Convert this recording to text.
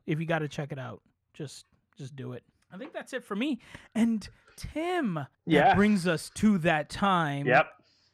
if you got to check it out just just do it I think that's it for me, and Tim. Yeah. What brings us to that time. Yep.